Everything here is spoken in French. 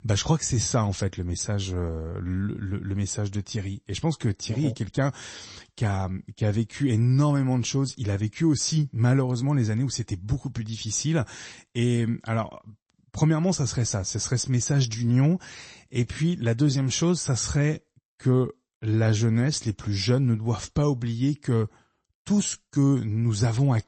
Bah, je crois que c'est ça, en fait, le message, le, le, le message de Thierry. Et je pense que Thierry oh. est quelqu'un qui a, qui a vécu énormément de choses. Il a vécu aussi, malheureusement, les années où c'était beaucoup plus difficile. Et alors, premièrement, ça serait ça, ce serait ce message d'union. Et puis, la deuxième chose, ça serait que la jeunesse, les plus jeunes, ne doivent pas oublier que... Tout ce que nous avons